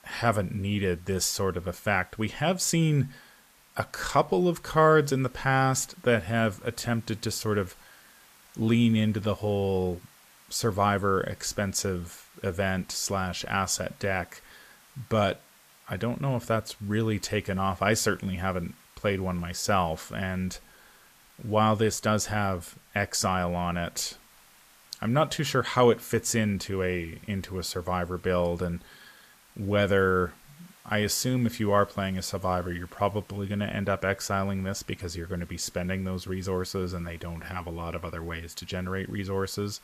haven't needed this sort of effect, we have seen a couple of cards in the past that have attempted to sort of lean into the whole survivor expensive event slash asset deck. but I don't know if that's really taken off. I certainly haven't played one myself, and while this does have exile on it, I'm not too sure how it fits into a into a survivor build and whether I assume if you are playing a survivor, you're probably gonna end up exiling this because you're gonna be spending those resources and they don't have a lot of other ways to generate resources.